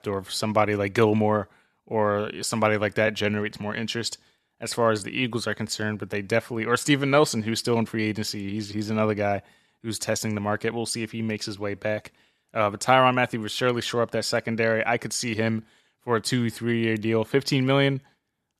or if somebody like Gilmore or somebody like that generates more interest. As far as the Eagles are concerned, but they definitely or Steven Nelson, who's still in free agency, he's he's another guy who's testing the market. We'll see if he makes his way back. Uh, but Tyron Matthew would surely shore up that secondary. I could see him for a two, three-year deal. Fifteen million. Uh